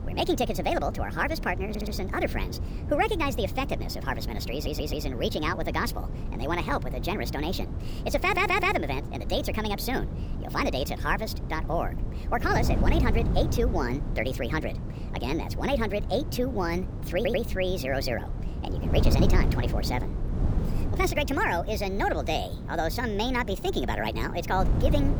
We're making tickets available to our harvest partners and other friends who recognize the effectiveness of harvest ministries in reaching out with the gospel and they want to help with a generous donation. It's a Fathom event and the dates are coming up soon. You'll find the dates at harvest.org or call us at 1-800-821-3300. Again, that's 1-800-821-3300 and you can reach us anytime 24-7. Well, Pastor Greg, tomorrow is a notable day, although some may not be thinking about it right now. It's called Giving